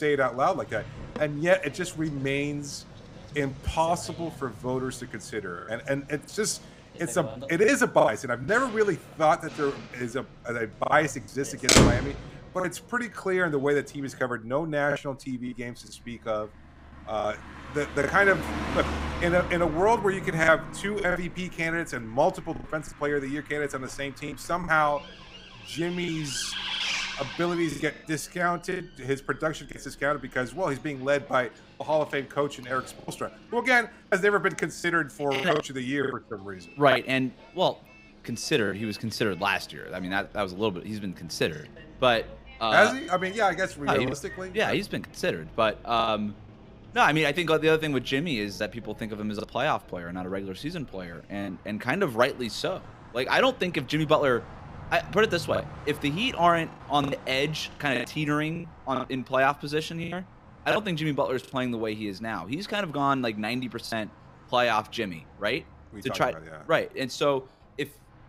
it out loud like that. And yet it just remains impossible for voters to consider. And and it's just it's a it is a bias. And I've never really thought that there is a, a bias exists against Miami, but it's pretty clear in the way that team is covered. No national TV games to speak of. Uh the the kind of look in a in a world where you can have two MVP candidates and multiple defensive player of the year candidates on the same team, somehow Jimmy's abilities get discounted his production gets discounted because well he's being led by a hall of fame coach and eric spolstra who again has never been considered for and, coach of the uh, year for some reason right and well considered he was considered last year i mean that, that was a little bit he's been considered but uh has he? i mean yeah i guess realistically uh, he, yeah but, he's been considered but um no i mean i think the other thing with jimmy is that people think of him as a playoff player not a regular season player and and kind of rightly so like i don't think if jimmy butler I put it this way, if the Heat aren't on the edge, kind of teetering on in playoff position here, I don't think Jimmy Butler is playing the way he is now. He's kind of gone like ninety percent playoff Jimmy, right? We talked about that. Yeah. Right. And so if